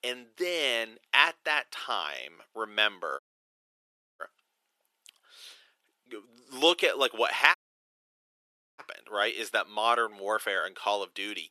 and then at that time remember look at like what happened right is that modern warfare and call of duty